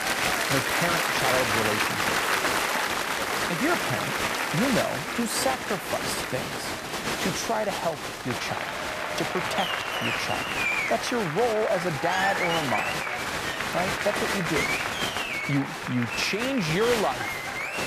the parent child relationship. If you're a parent, you know you sacrifice things to try to help your child to protect your child that's your role as a dad or a mom right that's what you do you, you change your life